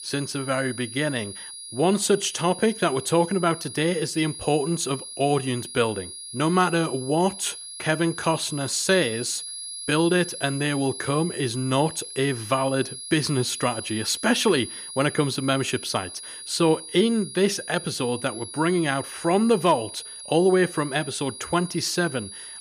since the very beginning. One such topic that we're talking about today is the importance of audience building. No matter what Kevin Costner says, build it and they will come is not a valid business strategy especially when it comes to membership sites. So in this episode that we're bringing out from the vault all the way from episode 27,